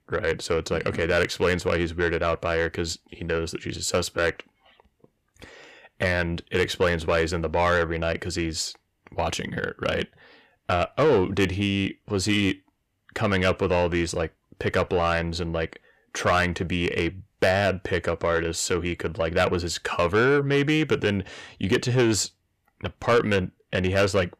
right? So it's like, okay, that explains why he's weirded out by her because he knows that she's a suspect. And it explains why he's in the bar every night because he's watching her, right? Uh, oh, did he, was he coming up with all these like pickup lines and like trying to be a bad pickup artist so he could like, that was his cover maybe? But then you get to his apartment and he has like,